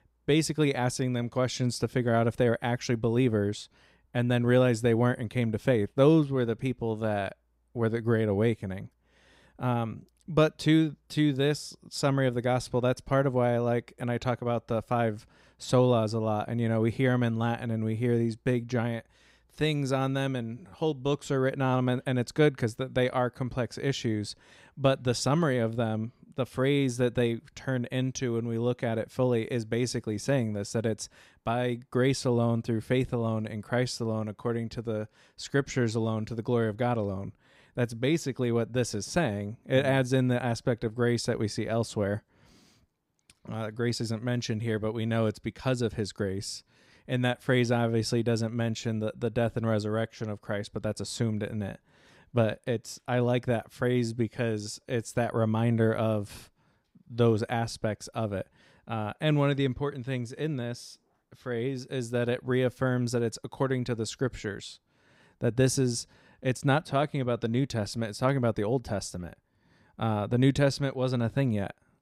basically asking them questions to figure out if they were actually believers and then realized they weren't and came to faith. Those were the people that were the great awakening. Um, but to to this summary of the gospel, that's part of why I like and I talk about the five Solas a lot, and you know, we hear them in Latin, and we hear these big, giant things on them, and whole books are written on them. And, and it's good because they are complex issues. But the summary of them, the phrase that they turn into when we look at it fully, is basically saying this that it's by grace alone, through faith alone, in Christ alone, according to the scriptures alone, to the glory of God alone. That's basically what this is saying. It mm-hmm. adds in the aspect of grace that we see elsewhere. Uh, grace isn't mentioned here but we know it's because of his grace and that phrase obviously doesn't mention the, the death and resurrection of christ but that's assumed in it but it's i like that phrase because it's that reminder of those aspects of it uh, and one of the important things in this phrase is that it reaffirms that it's according to the scriptures that this is it's not talking about the new testament it's talking about the old testament uh, the new testament wasn't a thing yet